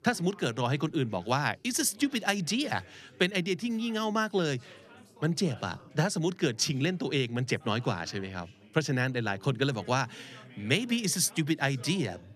ถ้าสมมุติเกิดรอให้คนอื่นบอกว่า it's a stupid idea เป็นไอเดียที่งี่เง่ามากเลยมันเจ็บอ่ะถ้าสมมติเกิดชิงเล่นตัวเองมันเจ็บน้อยกว่าใช่ไหมครับเพราะฉะนั้นหลายคนก็เลยบอกว่า maybe it's a stupid idea